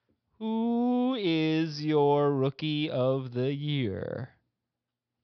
Who is your rookie of the year?